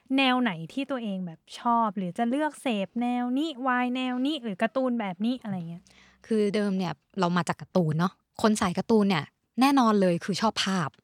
แนวไหนที่ตัวเองแบบชอบหรือจะเลือกเสพแนวนี้วายแนวนี้หรือการ์ตูนแบบนี้อะไรเงี้ยคือเดิมเนี่ยเรามาจากการ์ตูนเนาะคนใส่การ์ตูนเนี่ยแน่นอนเลยคือชอบภา